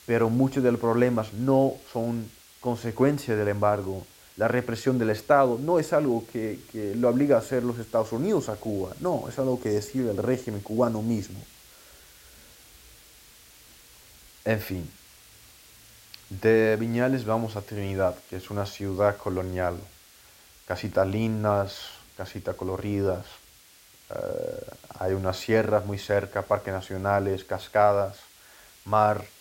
pero muchos de los problemas no son consecuencia del embargo. La represión del Estado no es algo que, que lo obliga a hacer los Estados Unidos a Cuba, no, es algo que decide el régimen cubano mismo. En fin, de Viñales vamos a Trinidad, que es una ciudad colonial, casitas lindas, casitas coloridas. Uh, hay unas sierras muy cerca, parques nacionales, cascadas, mar,